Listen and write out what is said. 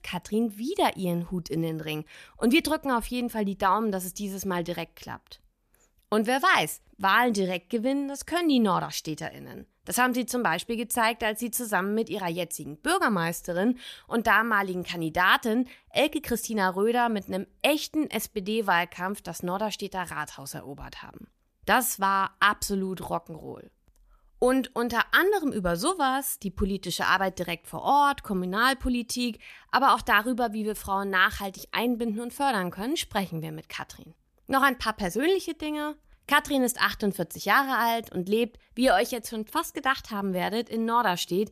Katrin wieder ihren Hut in den Ring und wir drücken auf jeden Fall die Daumen, dass es dieses Mal direkt klappt. Und wer weiß, Wahlen direkt gewinnen, das können die NorderstedterInnen. Das haben Sie zum Beispiel gezeigt, als Sie zusammen mit Ihrer jetzigen Bürgermeisterin und damaligen Kandidatin Elke Christina Röder mit einem echten SPD-Wahlkampf das Norderstädter Rathaus erobert haben. Das war absolut rock'n'roll. Und unter anderem über sowas, die politische Arbeit direkt vor Ort, Kommunalpolitik, aber auch darüber, wie wir Frauen nachhaltig einbinden und fördern können, sprechen wir mit Katrin. Noch ein paar persönliche Dinge. Katrin ist 48 Jahre alt und lebt, wie ihr euch jetzt schon fast gedacht haben werdet, in Norderstedt,